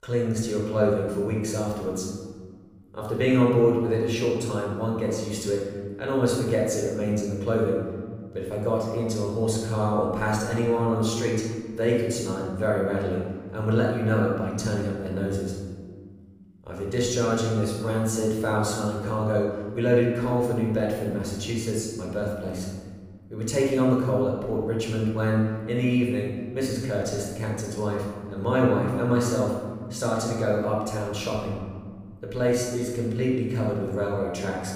Clings to your clothing for weeks afterwards. After being on board with it a short time, one gets used to it and almost forgets it remains in the clothing. But if I got into a horse car or passed anyone on the street, they could smell it very readily and would let you know it by turning up their noses. After discharging this rancid, foul-smelling cargo, we loaded coal for New Bedford, Massachusetts, my birthplace. We were taking on the coal at Port Richmond when, in the evening, Mrs. Curtis, the captain's wife, and my wife and myself. Started to go uptown shopping. The place is completely covered with railroad tracks,